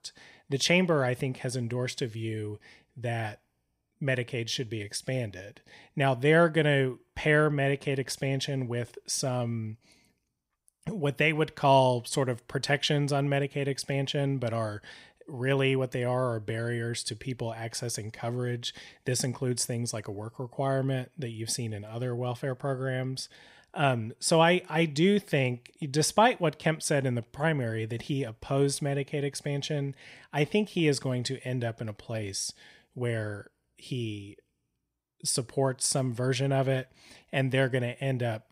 the chamber, I think, has endorsed a view that Medicaid should be expanded. Now they're going to pair Medicaid expansion with some what they would call sort of protections on Medicaid expansion, but are really what they are are barriers to people accessing coverage. This includes things like a work requirement that you've seen in other welfare programs. Um so I, I do think, despite what Kemp said in the primary that he opposed Medicaid expansion, I think he is going to end up in a place where he Support some version of it, and they're going to end up